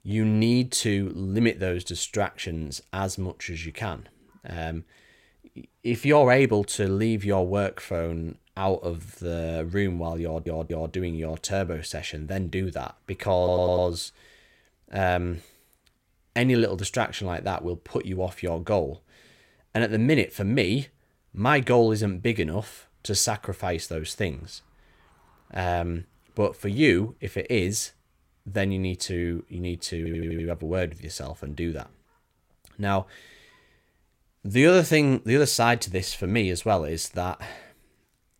you need to limit those distractions as much as you can. Um, If you're able to leave your work phone, out of the room while you're doing your turbo session then do that because um, any little distraction like that will put you off your goal and at the minute for me my goal isn't big enough to sacrifice those things um but for you if it is then you need to you need to have a word with yourself and do that now the other thing the other side to this for me as well is that,